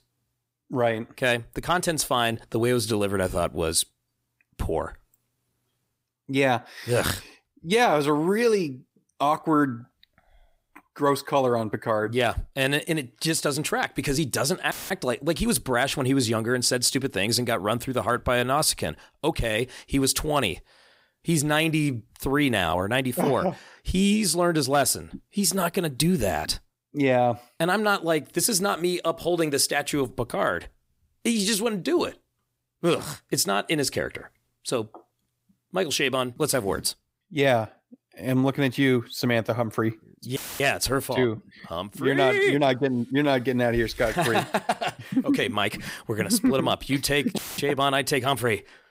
Right. Okay. The content's fine. The way it was delivered, I thought, was poor. Yeah. Ugh. Yeah, it was a really awkward gross color on Picard. Yeah. And it, and it just doesn't track because he doesn't act like like he was brash when he was younger and said stupid things and got run through the heart by a Nausicaan. Okay, he was 20. He's 93 now or 94. He's learned his lesson. He's not going to do that. Yeah. And I'm not like this is not me upholding the statue of Picard. He just wouldn't do it. Ugh. it's not in his character. So Michael Shabon, let's have words. Yeah. I'm looking at you, Samantha Humphrey. Yeah, it's her fault. Too. Humphrey, you're not, you're not getting, you're not getting out of here, Scott Free. okay, Mike, we're gonna split them up. You take chaybon I take Humphrey.